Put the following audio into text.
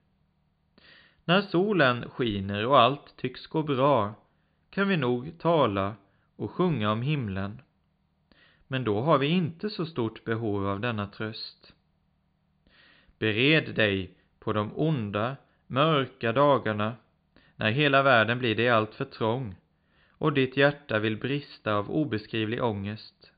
När solen skiner och allt tycks gå bra kan vi nog tala och sjunga om himlen, men då har vi inte så stort behov av denna tröst. Bered dig på de onda, mörka dagarna när hela världen blir det allt för trång och ditt hjärta vill brista av obeskrivlig ångest